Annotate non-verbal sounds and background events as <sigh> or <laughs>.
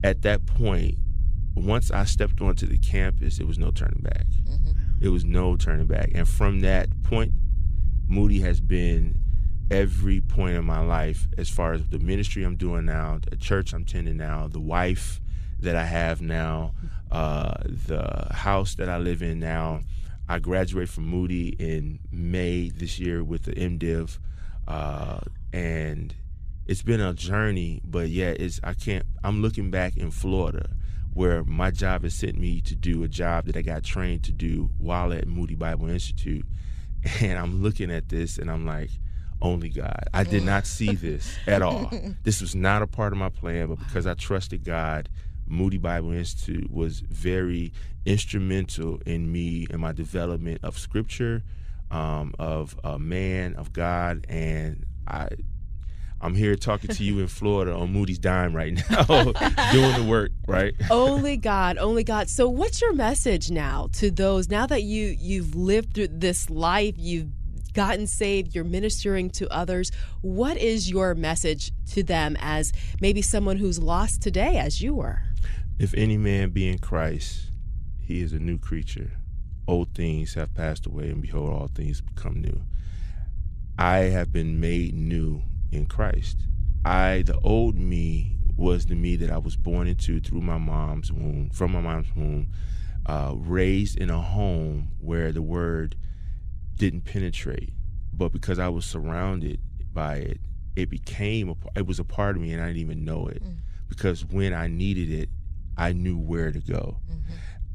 at that point once i stepped onto the campus it was no turning back mm-hmm. it was no turning back and from that point moody has been every point of my life as far as the ministry i'm doing now the church i'm tending now the wife that i have now uh, the house that i live in now i graduated from moody in may this year with the mdiv uh, and it's been a journey, but yeah, it's. I can't. I'm looking back in Florida, where my job has sent me to do a job that I got trained to do while at Moody Bible Institute, and I'm looking at this and I'm like, "Only God! I did not see this at all. <laughs> this was not a part of my plan." But wow. because I trusted God, Moody Bible Institute was very instrumental in me and my development of Scripture, um, of a man of God, and I. I'm here talking to you in Florida on Moody's Dime right now <laughs> doing the work, right? <laughs> only God, only God. So what's your message now to those now that you you've lived through this life, you've gotten saved, you're ministering to others? What is your message to them as maybe someone who's lost today as you were? If any man be in Christ, he is a new creature. Old things have passed away and behold all things become new. I have been made new in christ i the old me was the me that i was born into through my mom's womb from my mom's womb uh, raised in a home where the word didn't penetrate but because i was surrounded by it it became a, it was a part of me and i didn't even know it mm-hmm. because when i needed it i knew where to go